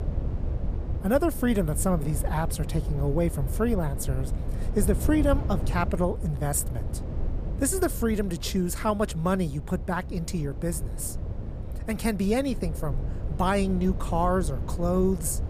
Another freedom that some of these apps are taking away from freelancers is the freedom of capital investment. This is the freedom to choose how much money you put back into your business and can be anything from buying new cars or clothes